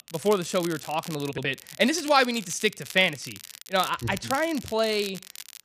before the show. We were talking a little bit, and this is why we need to stick to fantasy. You know, I, I try and play